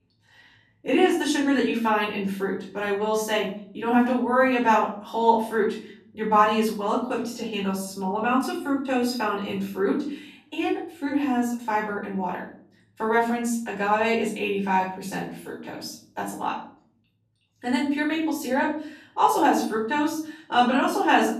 It is the sugar that you find in fruit, but I will say you don't have to worry about whole fruit. Your body is well equipped to handle small amounts of fructose found in fruit, and fruit has fiber and water. For reference, agave is 85% fructose. That's a lot. And then pure maple syrup also has fructose, uh, but it also has